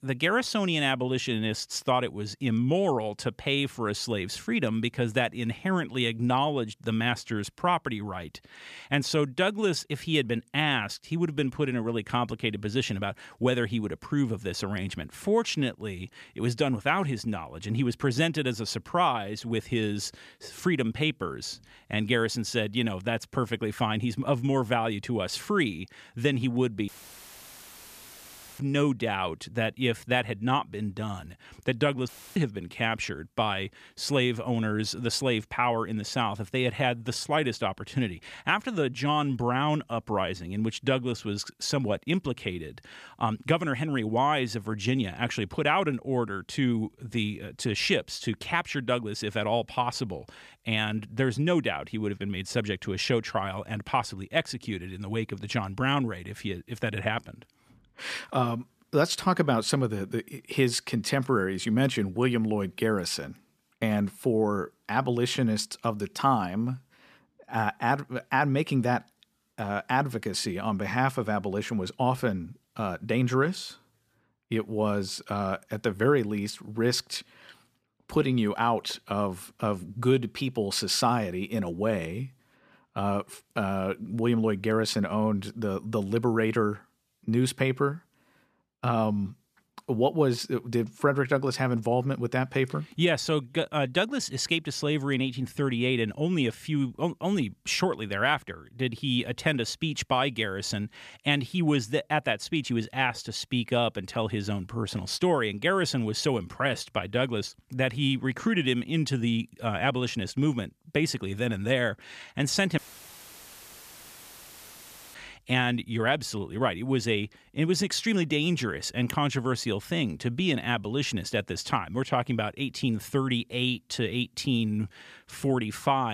the garrisonian abolitionists thought it was immoral to pay for a slave's freedom because that inherently acknowledged the master's property right and so douglas if he had been asked he would have been put in a really complicated position about whether he would approve of this arrangement fortunately it was done without his knowledge and he was presented as a surprise with his freedom pay- Papers and Garrison said, "You know that's perfectly fine. He's of more value to us free than he would be have no doubt that if that had not been done, that Douglas would have been captured by slave owners, the slave power in the South, if they had had the slightest opportunity. After the John Brown uprising, in which Douglas was somewhat implicated, um, Governor Henry Wise of Virginia actually put out an order to the uh, to ships to capture Douglas if at all possible, and and there is no doubt he would have been made subject to a show trial and possibly executed in the wake of the John Brown raid if he if that had happened. Um, let's talk about some of the, the his contemporaries. You mentioned William Lloyd Garrison, and for abolitionists of the time, uh, ad, ad, making that uh, advocacy on behalf of abolition was often uh, dangerous. It was, uh, at the very least, risked. Putting you out of, of good people society in a way, uh, uh, William Lloyd Garrison owned the the Liberator newspaper. Um, what was did Frederick Douglass have involvement with that paper? Yeah, so uh, Douglass escaped to slavery in 1838, and only a few, only shortly thereafter, did he attend a speech by Garrison. And he was the, at that speech; he was asked to speak up and tell his own personal story. And Garrison was so impressed by Douglass that he recruited him into the uh, abolitionist movement, basically then and there, and sent him And you're absolutely right; it was a it was extremely dangerous and controversial thing to be an abolitionist at this time we're talking about 1838 to